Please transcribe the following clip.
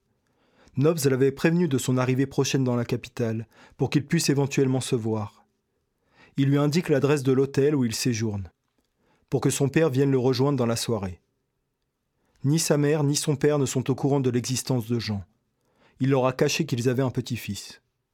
Nobs l'avait prévenu de son arrivée prochaine dans la capitale, pour qu'il puisse éventuellement se voir. Il lui indique l'adresse de l'hôtel où il séjourne. Pour que son père vienne le rejoindre dans la soirée. Ni sa mère ni son père ne sont au courant de l'existence de Jean. Il leur a caché qu'ils avaient un petit-fils.